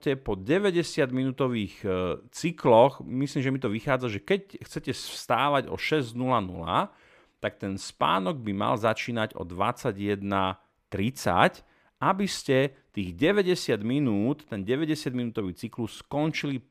po 90 minútových cykloch, myslím, že mi to vychádza, že keď chcete vstávať o 6.00, tak ten spánok by mal začínať o 21.30, aby ste tých 90 minút, ten 90 minútový cyklus skončili